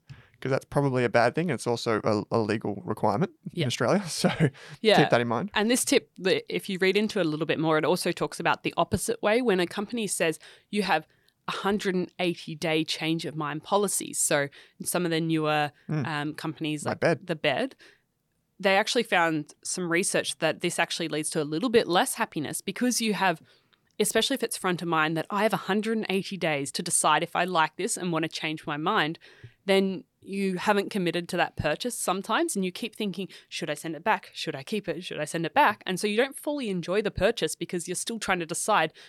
that's probably a bad thing. It's also a, a legal requirement yeah. in Australia. So yeah. keep that in mind. And this tip, if you read into it a little bit more, it also talks about the opposite way. When a company says you have – 180 day change of mind policies. So, some of the newer mm. um, companies like The Bed, they actually found some research that this actually leads to a little bit less happiness because you have, especially if it's front of mind, that I have 180 days to decide if I like this and want to change my mind, then. You haven't committed to that purchase sometimes, and you keep thinking, should I send it back? Should I keep it? Should I send it back? And so you don't fully enjoy the purchase because you're still trying to decide